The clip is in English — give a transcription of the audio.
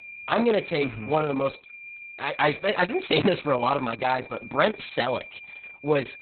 I'm gonna take mm-hmm. one of the most. I, I I've been saying this for a lot of my guys, but Brent Selleck was